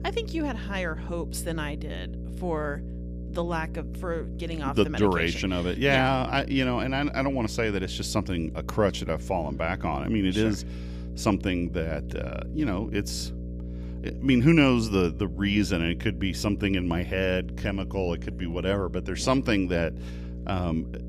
I think you had higher hopes than I did for the lack of for getting off the, the medication. duration of it yeah, yeah i you know and i, I don't want to say that it's just something a crutch that i've fallen back on i mean it sure. is something that uh you know it's i mean who knows the the reason and it could be something in my head chemical it could be whatever but there's yeah. something that um